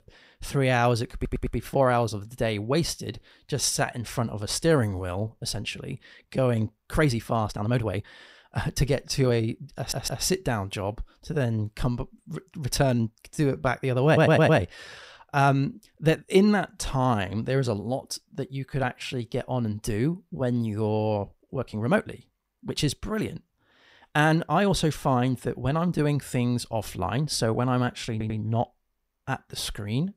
three hours, it could be four hours of the day wasted, just sat in front of a steering wheel, essentially, going crazy fast down the motorway. To get to a, a sit-down job, to then come re- return, do it back the other way. Um, that in that time, there is a lot that you could actually get on and do when you're working remotely, which is brilliant. And I also find that when I'm doing things offline, so when I'm actually not at the screen,